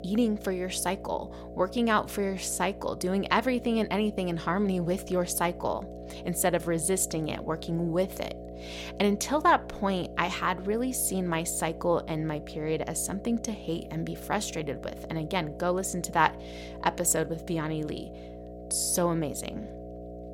eating for your cycle, working out for your cycle, doing everything and anything in harmony with your cycle, instead of resisting it, working with it. And until that point, I had really seen my cycle and my period as something to hate and be frustrated with. And again, go listen to that episode with Bianni Lee. It's so amazing.